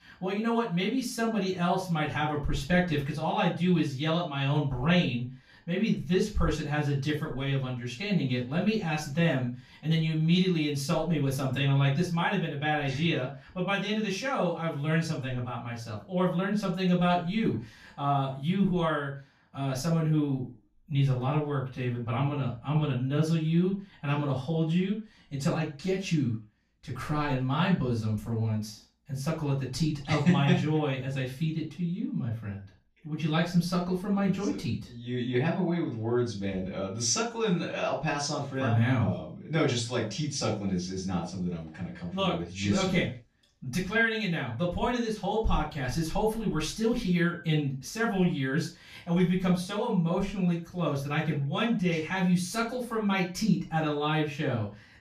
well you know what maybe somebody else might have a perspective because all i do is yell at my own brain maybe this person has a different way of understanding it let me ask them and then you immediately insult me with something and i'm like this might have been a bad idea but by the end of the show i've learned something about myself or i've learned something about you uh, you who are uh, someone who needs a lot of work david but i'm gonna i'm gonna nuzzle you and i'm gonna hold you until i get you to cry in my bosom for once and suckle at the teat of my joy as i feed it to you my friend would you like some suckle from my what joy teat a, you you have a way with words man uh, the suckling i'll pass on for, for now, now. Um, no just like teat suckling is, is not something i'm kind of comfortable Look, with just okay yet. I'm declaring it now. The point of this whole podcast is hopefully we're still here in several years and we've become so emotionally close that I can one day have you suckle from my teat at a live show.